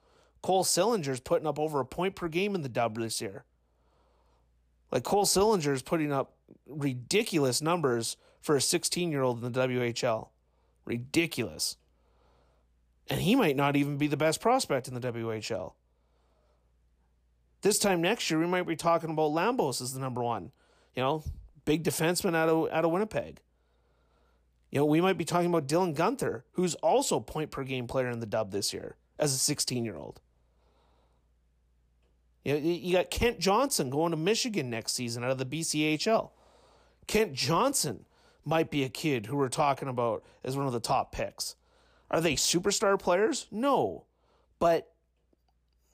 Cole Sillinger's putting up over a point per game in the dub this year. Like Cole Sillinger's putting up ridiculous numbers for a 16 year old in the WHL. Ridiculous. And he might not even be the best prospect in the WHL. This time next year, we might be talking about Lambos as the number one. You know, big defenseman out of out of Winnipeg. You know, we might be talking about Dylan Gunther, who's also point per game player in the dub this year as a 16-year-old. You, know, you got Kent Johnson going to Michigan next season out of the BCHL. Kent Johnson might be a kid who we're talking about as one of the top picks. Are they superstar players? No. But